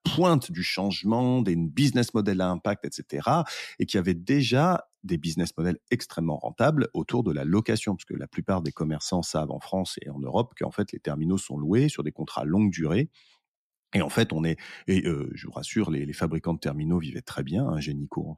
pointe du changement, des business models à impact, etc. Et qui avaient déjà des business models extrêmement rentables autour de la location, parce que la plupart des commerçants savent en France et en Europe qu'en fait, les terminaux sont loués sur des contrats longue durée. Et en fait, on est, et euh, je vous rassure, les, les fabricants de terminaux vivaient très bien, hein. J'ai Génico,